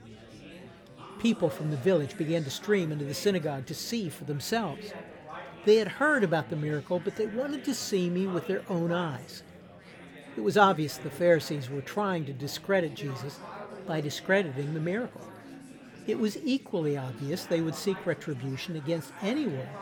People from the village began to stream into the synagogue to see for themselves. They had heard about the miracle, but they wanted to see me with their own eyes. It was obvious the Pharisees were trying to discredit Jesus by discrediting the miracle. It was equally obvious they would seek retribution against anyone.